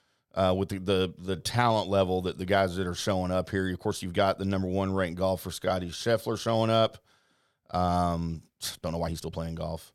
uh, with the, the the talent level that the guys that are showing up here. Of course, you've got the number one ranked golfer, Scotty Scheffler, showing up. Um, don't know why he's still playing golf.